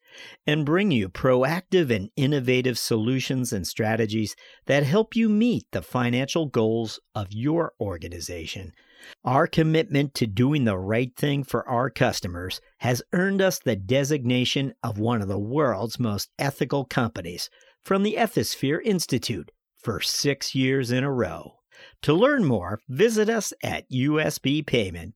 and bring you proactive and innovative solutions and strategies that help you meet the financial goals of your organization. Our commitment to doing the right thing for our customers has earned us the designation of one of the world's most ethical companies from the Ethisphere Institute for six years in a row. To learn more, visit us at